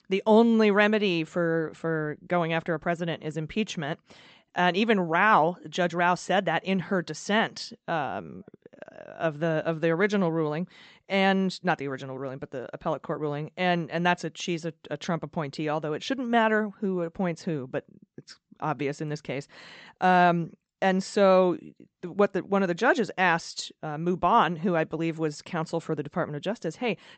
the only remedy for for going after a president is impeachment, and even Rao, Judge Rao, said that in her dissent um, of the of the original ruling, and not the original ruling, but the appellate court ruling, and and that's a she's a, a Trump appointee. Although it shouldn't matter who appoints who, but it's obvious in this case. Um, and so what the, one of the judges asked uh, Muban, who I believe was counsel for the Department of Justice, hey,